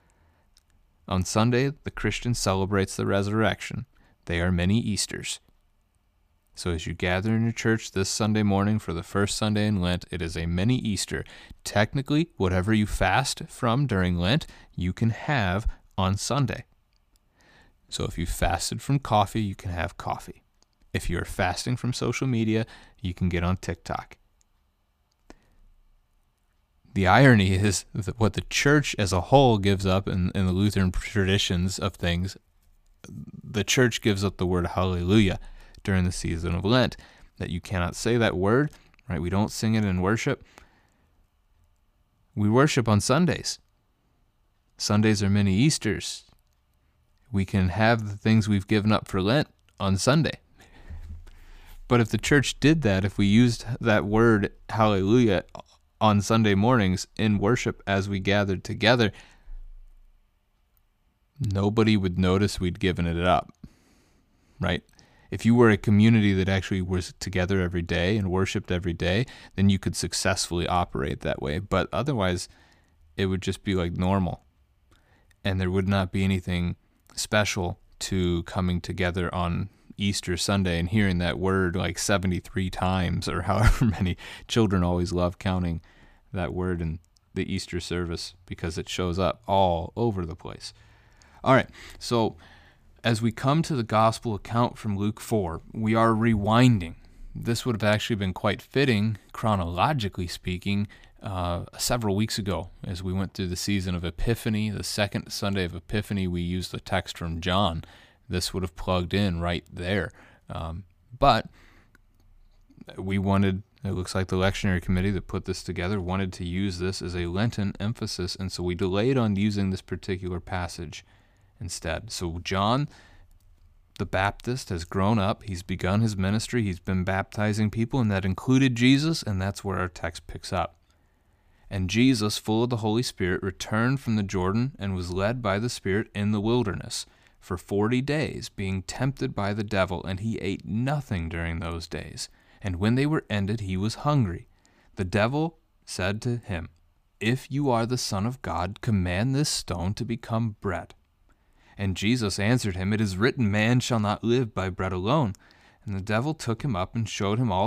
On Sunday, the Christian celebrates the resurrection. They are many Easters. So as you gather in your church this Sunday morning for the first Sunday in Lent, it is a many Easter. Technically, whatever you fast from during Lent you can have on Sunday. So if you fasted from coffee, you can have coffee. If you are fasting from social media, you can get on TikTok. The irony is that what the church as a whole gives up in, in the Lutheran traditions of things, the church gives up the word hallelujah during the season of Lent. That you cannot say that word, right? We don't sing it in worship. We worship on Sundays. Sundays are many Easters. We can have the things we've given up for Lent on Sunday. But if the church did that, if we used that word hallelujah, on Sunday mornings in worship as we gathered together nobody would notice we'd given it up right if you were a community that actually was together every day and worshiped every day then you could successfully operate that way but otherwise it would just be like normal and there would not be anything special to coming together on Easter Sunday, and hearing that word like 73 times, or however many children always love counting that word in the Easter service because it shows up all over the place. All right, so as we come to the gospel account from Luke 4, we are rewinding. This would have actually been quite fitting, chronologically speaking, uh, several weeks ago as we went through the season of Epiphany. The second Sunday of Epiphany, we used the text from John. This would have plugged in right there. Um, but we wanted, it looks like the lectionary committee that put this together wanted to use this as a Lenten emphasis, and so we delayed on using this particular passage instead. So John the Baptist has grown up, he's begun his ministry, he's been baptizing people, and that included Jesus, and that's where our text picks up. And Jesus, full of the Holy Spirit, returned from the Jordan and was led by the Spirit in the wilderness. For forty days, being tempted by the devil, and he ate nothing during those days. And when they were ended, he was hungry. The devil said to him, If you are the Son of God, command this stone to become bread. And Jesus answered him, It is written, Man shall not live by bread alone. And the devil took him up, and showed him